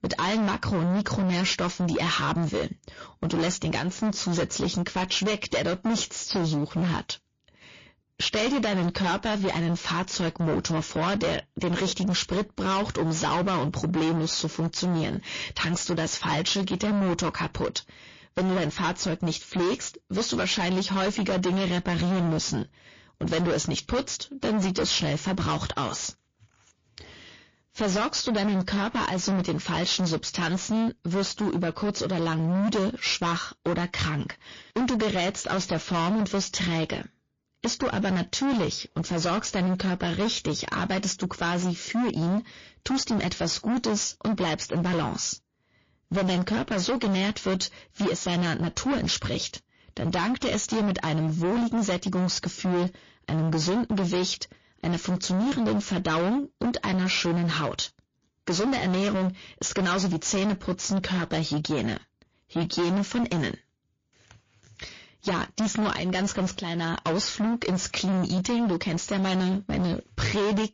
mit allen Makro und Mikronährstoffen, die er haben will, und du lässt den ganzen zusätzlichen Quatsch weg, der dort nichts zu suchen hat. Stell dir deinen Körper wie einen Fahrzeugmotor vor, der den richtigen Sprit braucht, um sauber und problemlos zu funktionieren. Tankst du das Falsche, geht der Motor kaputt. Wenn du dein Fahrzeug nicht pflegst, wirst du wahrscheinlich häufiger Dinge reparieren müssen. Und wenn du es nicht putzt, dann sieht es schnell verbraucht aus. Versorgst du deinen Körper also mit den falschen Substanzen, wirst du über kurz oder lang müde, schwach oder krank. Und du gerätst aus der Form und wirst träge. Ist du aber natürlich und versorgst deinen Körper richtig, arbeitest du quasi für ihn, tust ihm etwas Gutes und bleibst in Balance. Wenn dein Körper so genährt wird, wie es seiner Natur entspricht, dann dankt er es dir mit einem wohligen Sättigungsgefühl, einem gesunden Gewicht, einer funktionierenden Verdauung und einer schönen Haut. Gesunde Ernährung ist genauso wie Zähneputzen Körperhygiene. Hygiene von innen. Ja, dies nur ein ganz, ganz kleiner Ausflug ins Clean Eating. Du kennst ja meine, meine